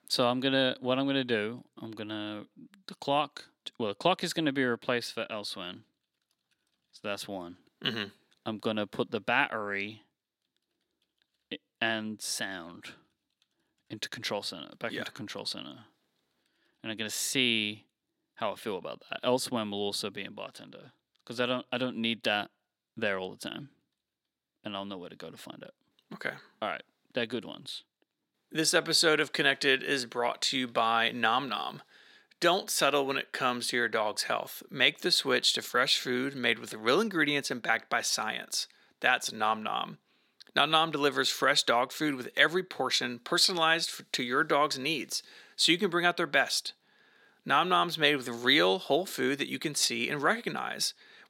So I'm gonna what I'm gonna do. I'm gonna the clock. Well, the clock is gonna be replaced for elsewhere. So that's one. Mm-hmm. I'm gonna put the battery and sound into control center. Back yeah. into control center. And I'm gonna see how I feel about that. Elsewhere, will also be in bartender, cause I don't I don't need that there all the time. And I'll know where to go to find it. Okay. All right. They're good ones. This episode of Connected is brought to you by Nom Nom. Don't settle when it comes to your dog's health. Make the switch to fresh food made with the real ingredients and backed by science. That's Nom Nom. Nom Nom delivers fresh dog food with every portion personalized to your dog's needs so you can bring out their best nom-noms made with real whole food that you can see and recognize